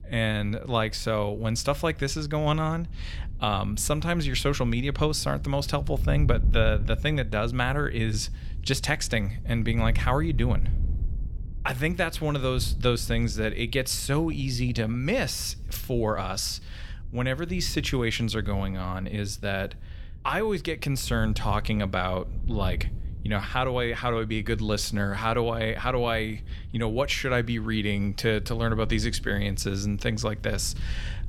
and like so when stuff like this is going on um, sometimes your social media posts aren't the most helpful thing but the the thing that does matter is just texting and being like how are you doing I think that's one of those those things that it gets so easy to miss for us whenever these situations are going on, is that I always get concerned talking about like, you know, how do I, how do I be a good listener? How do I, how do I, you know, what should I be reading to to learn about these experiences and things like this.